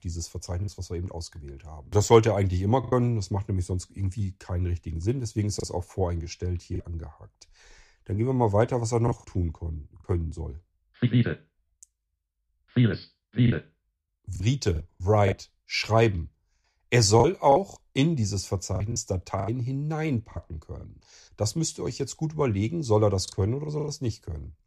dieses Verzeichnis, was wir eben ausgewählt haben. Das sollte er eigentlich immer können. Das macht nämlich sonst irgendwie keinen richtigen Sinn. Deswegen ist das auch voreingestellt hier angehakt. Dann gehen wir mal weiter, was er noch tun können, können soll. Vrite, vrite, vrite, schreiben. Er soll auch in dieses Verzeichnis Dateien hineinpacken können. Das müsst ihr euch jetzt gut überlegen, soll er das können oder soll das nicht können.